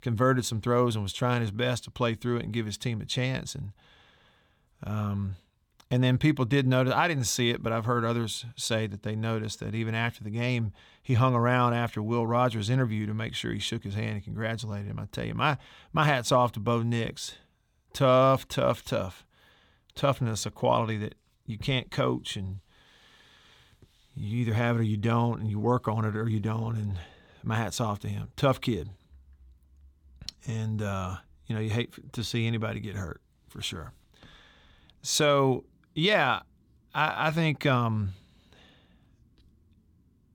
Converted some throws and was trying his best to play through it and give his team a chance. And um, and then people did notice. I didn't see it, but I've heard others say that they noticed that even after the game, he hung around after Will Rogers' interview to make sure he shook his hand and congratulated him. I tell you, my my hat's off to Bo Nix. Tough, tough, tough. Toughness a quality that you can't coach and you either have it or you don't, and you work on it or you don't. And my hat's off to him. Tough kid and uh, you know you hate f- to see anybody get hurt for sure so yeah i, I think um,